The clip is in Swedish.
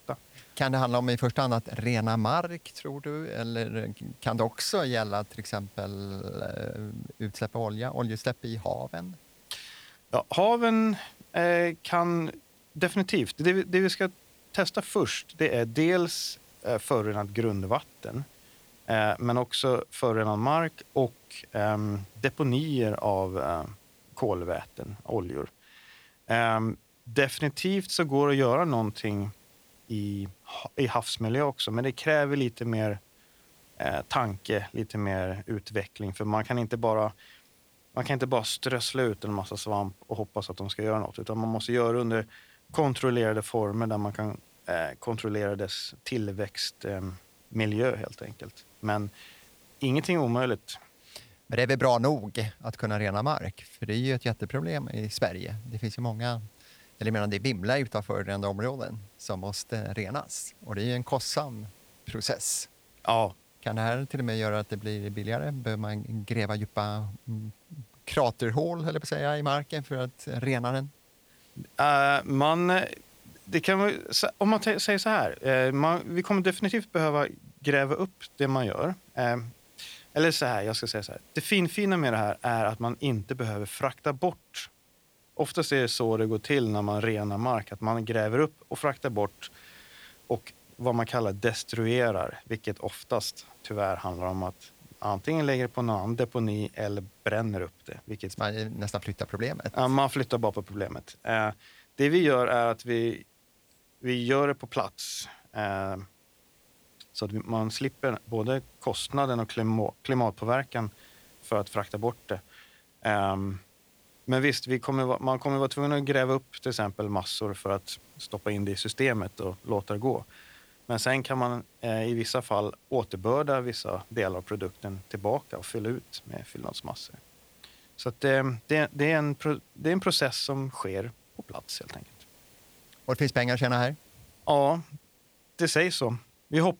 Kan det handla om i första hand att rena mark, tror du, eller kan det också gälla till exempel utsläpp av olja, oljesläpp i haven? Ja, haven kan definitivt... Det vi ska testa först det är dels förorenat grundvatten, men också förorenad mark och deponier av kolväten, oljor. Definitivt så går det att göra någonting i, i havsmiljö också, men det kräver lite mer eh, tanke, lite mer utveckling. För Man kan inte bara, bara strössla ut en massa svamp och hoppas att de ska göra något, utan man måste göra det under kontrollerade former där man kan eh, kontrollera dess tillväxtmiljö eh, helt enkelt. Men ingenting är omöjligt. Men det är väl bra nog att kunna rena mark, för det är ju ett jätteproblem i Sverige. Det finns ju många eller medan det vimlar utanför renade områden som måste renas. Och det är ju en kostsam process. Ja. Kan det här till och med göra att det blir billigare? Behöver man gräva djupa kraterhål, höll jag på att säga, i marken för att rena den? Uh, man, det kan, om man t- säger så här, man, vi kommer definitivt behöva gräva upp det man gör. Uh, eller så här, jag ska säga så här, det finfina med det här är att man inte behöver frakta bort Oftast är det så det går till när man renar mark, att man gräver upp och fraktar bort och vad man kallar destruerar, vilket oftast tyvärr handlar om att antingen lägger på någon annan deponi eller bränner upp det. Vilket man nästan flyttar problemet. Man flyttar bara på problemet. Det vi gör är att vi, vi gör det på plats, så att man slipper både kostnaden och klimat, klimatpåverkan för att frakta bort det. Men visst, vi kommer, man kommer vara tvungen att gräva upp till exempel massor för att stoppa in det i systemet och låta det gå. Men sen kan man i vissa fall återbörda vissa delar av produkten tillbaka och fylla ut med fyllnadsmassor. Så att det, det, är en, det är en process som sker på plats helt enkelt. Och det finns pengar att tjäna här? Ja, det sägs så. Vi